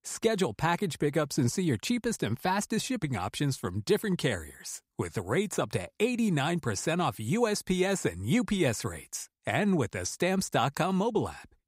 Schedule package pickups and see your cheapest and fastest shipping options from different carriers. With rates up to 89% off USPS and UPS rates. And with the Stamps.com mobile app,